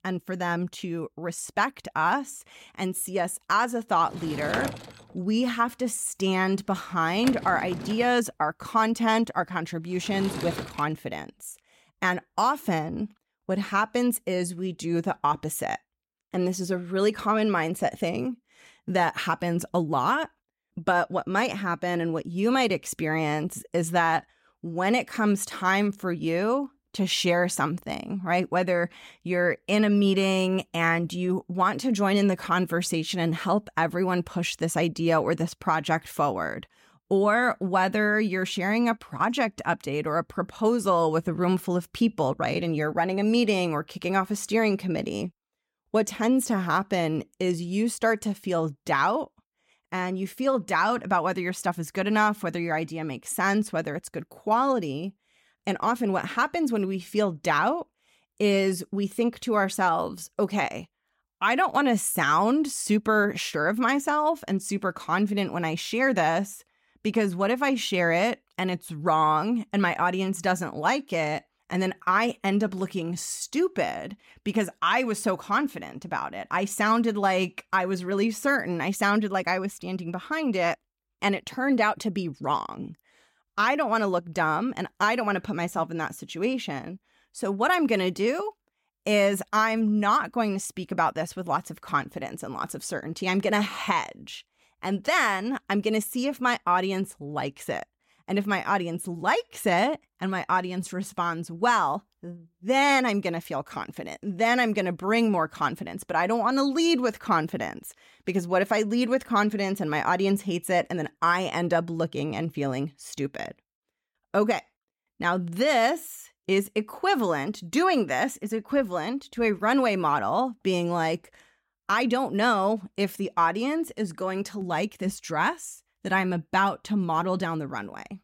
and for them to respect us and see us as a thought leader, we have to stand behind our ideas, our content, our contributions with confidence. And often what happens is we do the opposite. And this is a really common mindset thing that happens a lot. But what might happen and what you might experience is that. When it comes time for you to share something, right? Whether you're in a meeting and you want to join in the conversation and help everyone push this idea or this project forward, or whether you're sharing a project update or a proposal with a room full of people, right? And you're running a meeting or kicking off a steering committee, what tends to happen is you start to feel doubt. And you feel doubt about whether your stuff is good enough, whether your idea makes sense, whether it's good quality. And often, what happens when we feel doubt is we think to ourselves, okay, I don't wanna sound super sure of myself and super confident when I share this, because what if I share it and it's wrong and my audience doesn't like it? And then I end up looking stupid because I was so confident about it. I sounded like I was really certain. I sounded like I was standing behind it. And it turned out to be wrong. I don't want to look dumb and I don't want to put myself in that situation. So, what I'm going to do is I'm not going to speak about this with lots of confidence and lots of certainty. I'm going to hedge. And then I'm going to see if my audience likes it. And if my audience likes it and my audience responds well, then I'm gonna feel confident. Then I'm gonna bring more confidence. But I don't wanna lead with confidence because what if I lead with confidence and my audience hates it and then I end up looking and feeling stupid? Okay, now this is equivalent, doing this is equivalent to a runway model being like, I don't know if the audience is going to like this dress. That I'm about to model down the runway.